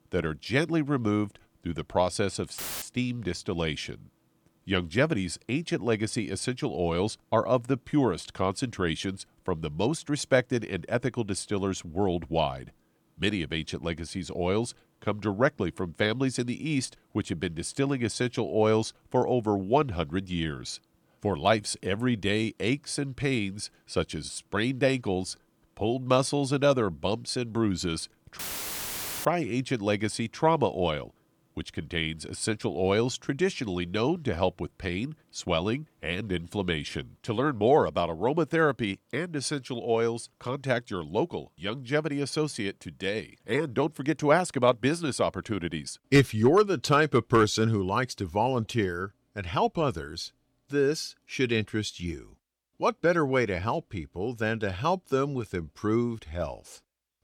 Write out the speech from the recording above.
that are gently removed through the process of steam distillation. Yongevity's ancient legacy essential oils are of the purest concentrations from the most respected and ethical distillers worldwide. Many of ancient legacy's oils Come directly from families in the East which have been distilling essential oils for over 100 years. For life's everyday aches and pains, such as sprained ankles, pulled muscles, and other bumps and bruises, try Ancient Legacy Trauma Oil. Which contains essential oils traditionally known to help with pain, swelling, and inflammation. To learn more about aromatherapy and essential oils, contact your local longevity associate today. And don't forget to ask about business opportunities. If you're the type of person who likes to volunteer and help others, this should interest you. What better way to help people than to help them with improved health?